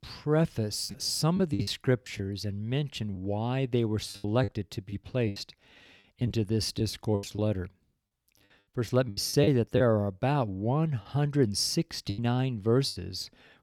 preface some of these scriptures and mention why they were selected to be placed into this discourse letter. First, let me say that there are about 169 verses